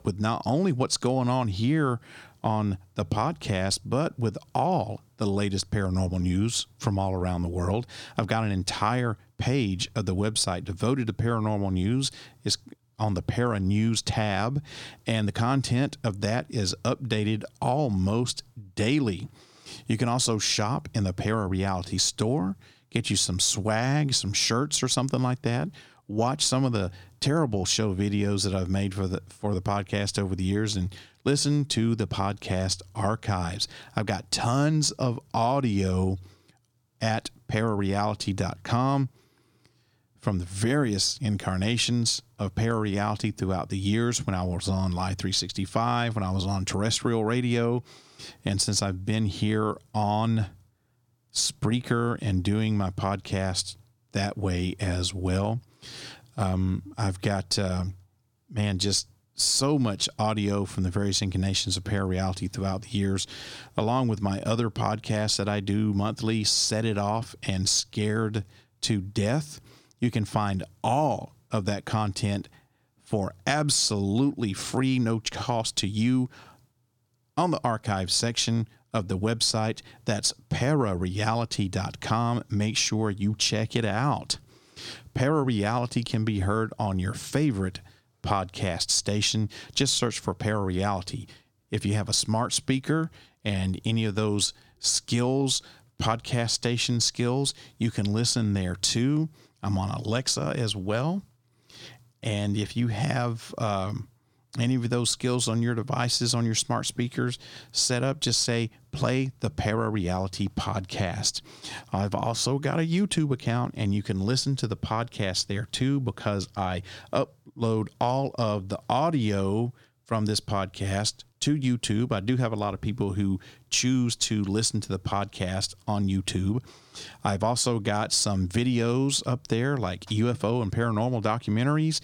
with not only what's going on here on the podcast, but with all the latest paranormal news from all around the world. I've got an entire page of the website devoted to paranormal news. Is on the Para News tab, and the content of that is updated almost daily. You can also shop in the Para Reality store, get you some swag, some shirts, or something like that. Watch some of the terrible show videos that I've made for the, for the podcast over the years, and listen to the podcast archives. I've got tons of audio at parareality.com from the various incarnations. Of reality throughout the years, when I was on Live 365, when I was on terrestrial radio, and since I've been here on Spreaker and doing my podcast that way as well. Um, I've got, uh, man, just so much audio from the various incarnations of reality throughout the years, along with my other podcasts that I do monthly, Set It Off and Scared to Death. You can find all. Of that content for absolutely free, no cost to you, on the archive section of the website. That's parareality.com. Make sure you check it out. ParaReality can be heard on your favorite podcast station. Just search for ParaReality. If you have a smart speaker and any of those skills, podcast station skills, you can listen there too. I'm on Alexa as well. And if you have um, any of those skills on your devices, on your smart speakers set up, just say, play the Para Reality Podcast. I've also got a YouTube account, and you can listen to the podcast there too, because I upload all of the audio from this podcast to YouTube. I do have a lot of people who choose to listen to the podcast on YouTube. I've also got some videos up there, like UFO and paranormal documentaries.